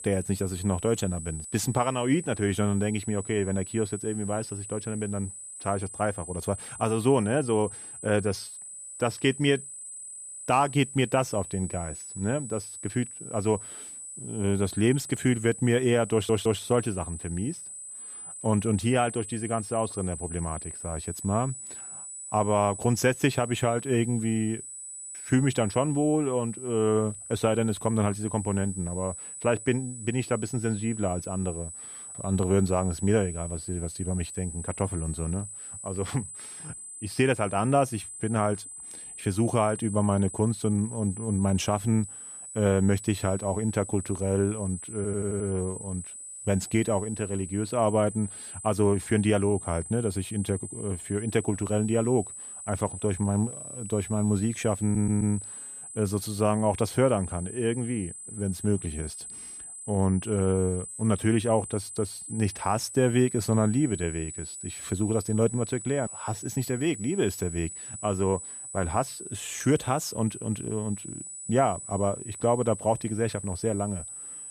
der jetzt nicht, dass ich noch Deutschlander bin. Bisschen paranoid natürlich, und dann denke ich mir, okay, wenn der Kiosk jetzt irgendwie weiß, dass ich Deutschlander bin, dann zahle ich das dreifach oder so. Also so, ne, so, das, das geht mir, da geht mir das auf den Geist. Ne? Das Gefühl, also das Lebensgefühl wird mir eher durch solche Sachen vermiest. Und, und hier halt durch diese ganze Ausländerproblematik, sage ich jetzt mal. Aber grundsätzlich habe ich halt irgendwie... Ich fühle mich dann schon wohl und äh, es sei denn, es kommen dann halt diese Komponenten. Aber vielleicht bin bin ich da ein bisschen sensibler als andere. Andere würden sagen, es ist mir ja egal, was die über was mich denken. Kartoffel und so, ne? Also ich sehe das halt anders. Ich bin halt, ich versuche halt über meine Kunst und und, und mein Schaffen, äh, möchte ich halt auch interkulturell und, äh, und wenn es geht, auch interreligiös arbeiten. Also für einen Dialog halt, ne? Dass ich inter, für interkulturellen Dialog einfach durch mein durch mein Musik schaffen. Sozusagen auch das fördern kann, irgendwie, wenn es möglich ist. Und, äh, und natürlich auch, dass, dass nicht Hass der Weg ist, sondern Liebe der Weg ist. Ich versuche das den Leuten mal zu erklären. Hass ist nicht der Weg, Liebe ist der Weg. Also, weil Hass es schürt Hass und, und, und, ja, aber ich glaube, da braucht die Gesellschaft noch sehr lange,